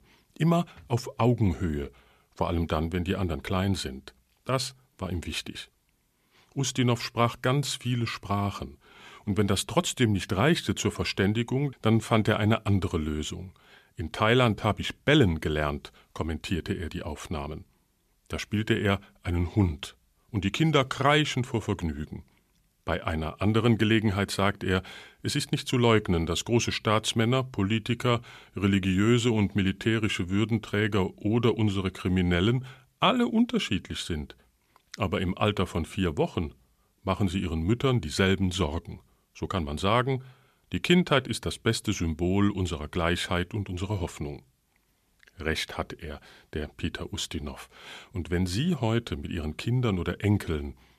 Immer auf Augenhöhe. Vor allem dann, wenn die anderen klein sind. Das war ihm wichtig. Ustinow sprach ganz viele Sprachen, und wenn das trotzdem nicht reichte zur Verständigung, dann fand er eine andere Lösung. In Thailand habe ich Bellen gelernt, kommentierte er die Aufnahmen. Da spielte er einen Hund, und die Kinder kreischen vor Vergnügen. Bei einer anderen Gelegenheit sagt er, es ist nicht zu leugnen, dass große Staatsmänner, Politiker, religiöse und militärische Würdenträger oder unsere Kriminellen alle unterschiedlich sind. Aber im Alter von vier Wochen machen sie ihren Müttern dieselben Sorgen. So kann man sagen, die Kindheit ist das beste Symbol unserer Gleichheit und unserer Hoffnung. Recht hat er, der Peter Ustinow. Und wenn Sie heute mit Ihren Kindern oder Enkeln